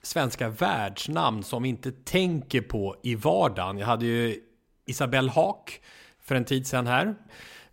svenska världsnamn som vi inte tänker på i vardagen. Jag hade ju Isabel Haak för en tid sedan här.